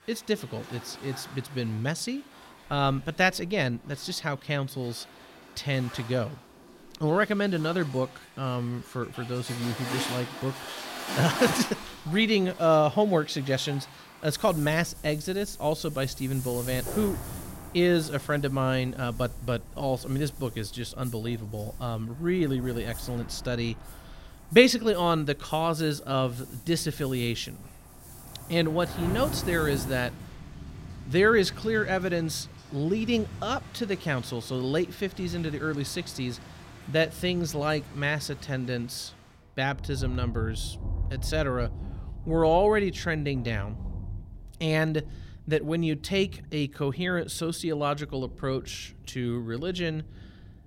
it's difficult. It's it's it's been messy. Um, but that's again—that's just how councils tend to go. I will recommend another book um, for for those of you who just like book uh, reading uh, homework suggestions. It's called Mass Exodus, also by Stephen Bullivant, who is a friend of mine. Uh, but but also, I mean, this book is just unbelievable. Um, really, really excellent study, basically on the causes of disaffiliation. And what he notes there is that there is clear evidence. Leading up to the council, so the late fifties into the early sixties, that things like mass attendance, baptism numbers, etc., were already trending down, and that when you take a coherent sociological approach to religion,